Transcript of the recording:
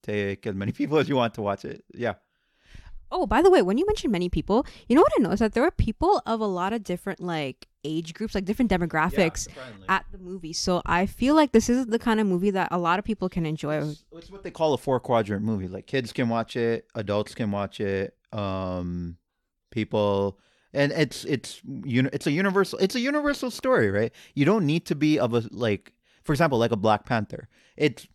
take as many people as you want to watch it, yeah. Oh, by the way, when you mentioned many people, you know what I noticed, that there are people of a lot of different, like, age groups, like, different demographics yeah, at the movie, so I feel like this is the kind of movie that a lot of people can enjoy. It's, it's what they call a four-quadrant movie, like, kids can watch it, adults can watch it, um, people... And it's, it's, it's a universal, it's a universal story, right? You don't need to be of a, like, for example, like a black Panther, it's,